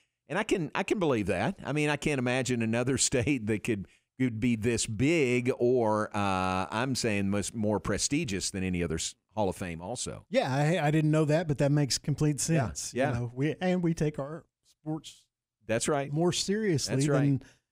and I can I can believe that I mean I can't imagine another state that could, could be this big or uh, I'm saying most more prestigious than any other Hall of Fame also yeah I, I didn't know that but that makes complete sense yeah, yeah. You know, we and we take our sports. That's right. More seriously right. than